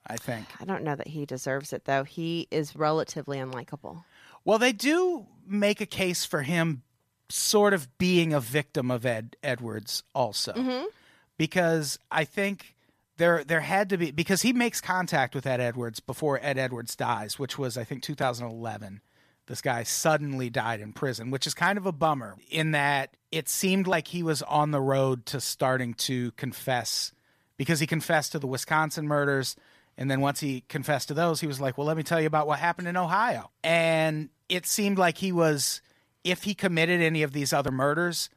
I think I don't know that he deserves it though. He is relatively unlikable. Well, they do make a case for him. Sort of being a victim of Ed Edwards, also, mm-hmm. because I think there there had to be because he makes contact with Ed Edwards before Ed Edwards dies, which was I think 2011. This guy suddenly died in prison, which is kind of a bummer. In that it seemed like he was on the road to starting to confess because he confessed to the Wisconsin murders, and then once he confessed to those, he was like, "Well, let me tell you about what happened in Ohio," and it seemed like he was if he committed any of these other murders